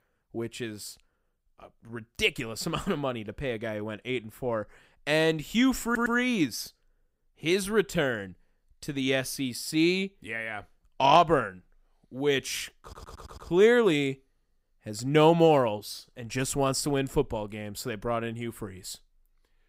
which is. A ridiculous amount of money to pay a guy who went eight and four, and Hugh Freeze, his return to the SEC. Yeah, yeah, Auburn, which clearly has no morals and just wants to win football games. So they brought in Hugh Freeze.